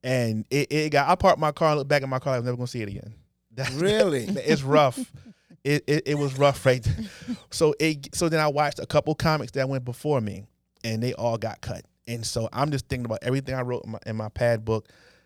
and it, it got—I parked my car look back at my car. I was never gonna see it again. Really, it's rough. It, it it was rough, right? There. So it so then I watched a couple comics that went before me, and they all got cut. And so I'm just thinking about everything I wrote in my, in my pad book,